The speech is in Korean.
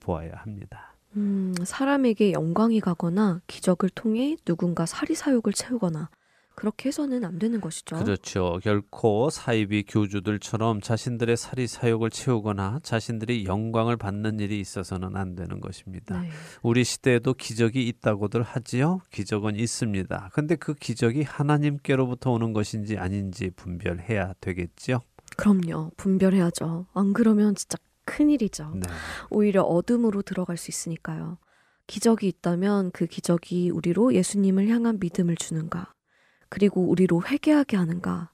보아야 합니다. 음, 사람에게 영광이 가거나 기적을 통해 누군가 사리사욕을 채우거나. 그렇게 해서는 안 되는 것이죠. 그렇죠. 결코 사이비 교주들처럼 자신들의 사리사욕을 채우거나 자신들이 영광을 받는 일이 있어서는 안 되는 것입니다. 아유. 우리 시대에도 기적이 있다고들 하지요? 기적은 있습니다. 그런데 그 기적이 하나님께로부터 오는 것인지 아닌지 분별해야 되겠죠? 그럼요. 분별해야죠. 안 그러면 진짜 큰일이죠. 네. 오히려 어둠으로 들어갈 수 있으니까요. 기적이 있다면 그 기적이 우리로 예수님을 향한 믿음을 주는가? 그리고 우리로 회개하게 하는가